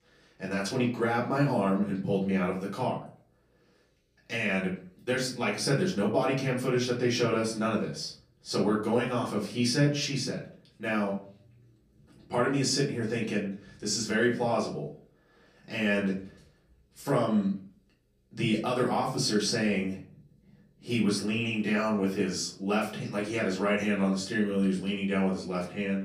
And that's when he grabbed my arm and pulled me out of the car. And it there's like i said there's no body cam footage that they showed us none of this so we're going off of he said she said now part of me is sitting here thinking this is very plausible and from the other officer saying he was leaning down with his left hand like he had his right hand on the steering wheel and he was leaning down with his left hand